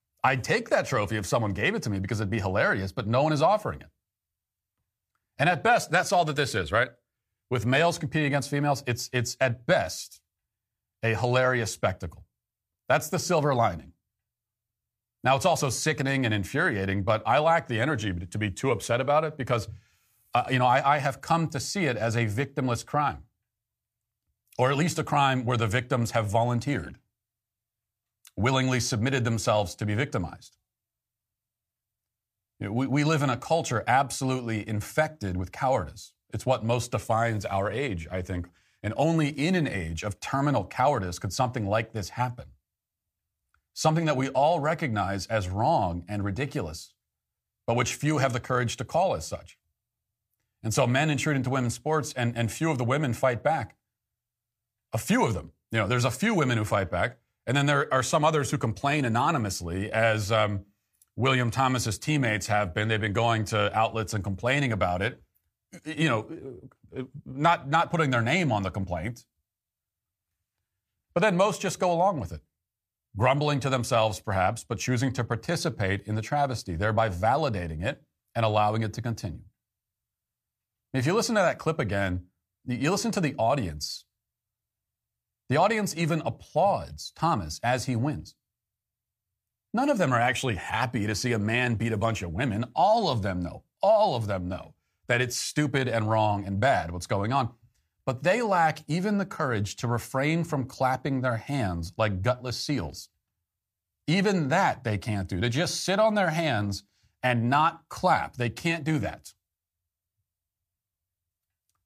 I'd take that trophy if someone gave it to me because it'd be hilarious, but no one is offering it. And at best, that's all that this is, right? With males competing against females, it's, it's at best a hilarious spectacle. That's the silver lining. Now it's also sickening and infuriating, but I lack the energy to be too upset about it because uh, you know I, I have come to see it as a victimless crime, or at least a crime where the victims have volunteered, willingly submitted themselves to be victimized. We live in a culture absolutely infected with cowardice. It's what most defines our age, I think. And only in an age of terminal cowardice could something like this happen. Something that we all recognize as wrong and ridiculous, but which few have the courage to call as such. And so men intrude into women's sports and, and few of the women fight back. A few of them. You know, there's a few women who fight back. And then there are some others who complain anonymously as, um, William Thomas' teammates have been, they've been going to outlets and complaining about it. You know, not not putting their name on the complaint. But then most just go along with it. Grumbling to themselves, perhaps, but choosing to participate in the travesty, thereby validating it and allowing it to continue. If you listen to that clip again, you listen to the audience. The audience even applauds Thomas as he wins. None of them are actually happy to see a man beat a bunch of women. All of them know, all of them know that it's stupid and wrong and bad what's going on. But they lack even the courage to refrain from clapping their hands like gutless seals. Even that they can't do. They just sit on their hands and not clap. They can't do that.